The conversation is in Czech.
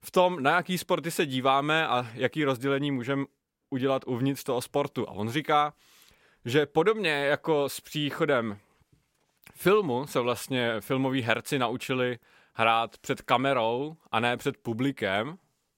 v tom, na jaký sporty se díváme a jaký rozdělení můžeme udělat uvnitř toho sportu. A on říká že podobně jako s příchodem filmu se vlastně filmoví herci naučili hrát před kamerou a ne před publikem,